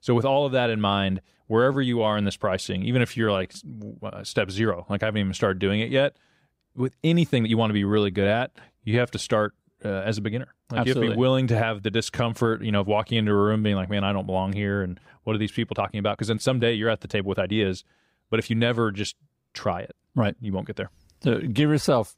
so with all of that in mind wherever you are in this pricing even if you're like step zero like i haven't even started doing it yet with anything that you want to be really good at you have to start uh, as a beginner like Absolutely. you have to be willing to have the discomfort you know of walking into a room being like man i don't belong here and what are these people talking about because then someday you're at the table with ideas but if you never just try it right you won't get there so give yourself